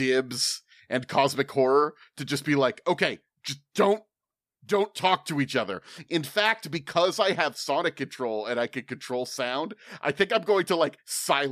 and cosmic horror to just be like okay just don't don't talk to each other in fact because i have sonic control and i can control sound i think i'm going to like